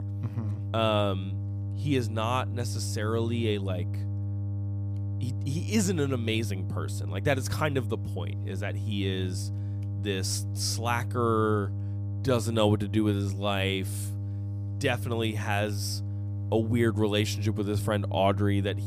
Mm-hmm. Um, he is not necessarily a like. He, he isn't an amazing person like that is kind of the point is that he is this slacker doesn't know what to do with his life definitely has a weird relationship with his friend Audrey that